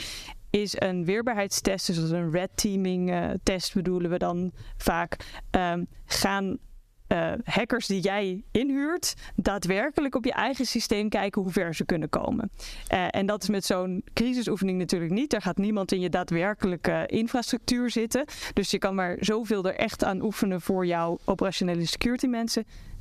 is een weerbaarheidstest, dus een red teaming-test uh, bedoelen we dan vaak. Um, gaan uh, hackers die jij inhuurt, daadwerkelijk op je eigen systeem kijken hoe ver ze kunnen komen? Uh, en dat is met zo'n crisisoefening natuurlijk niet. Daar gaat niemand in je daadwerkelijke uh, infrastructuur zitten. Dus je kan maar zoveel er echt aan oefenen voor jouw operationele security mensen.